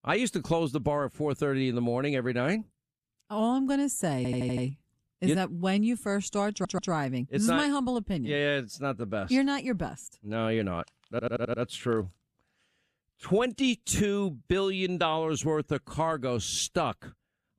I used to close the bar at four thirty in the morning every night. All I'm going to say is you, that when you first start driving, it's this not, is my humble opinion. Yeah, it's not the best. You're not your best. No, you're not. That's true. Twenty-two billion dollars worth of cargo stuck.